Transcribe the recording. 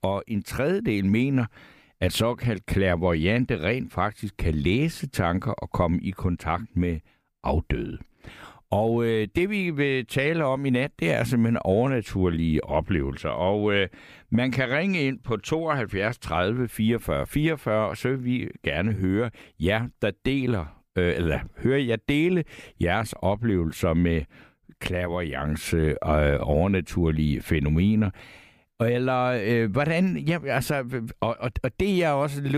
Og en tredjedel mener at såkaldt clairvoyante rent faktisk kan læse tanker og komme i kontakt med afdøde. Og øh, det vi vil tale om i nat, det er simpelthen overnaturlige oplevelser. Og øh, man kan ringe ind på 72 30 44 44, og så vil vi gerne høre jer, der deler, øh, eller hører jeg dele jeres oplevelser med clairvoyance og overnaturlige fænomener. Eller, øh, hvordan, ja, altså, og eller hvordan altså, og det jeg også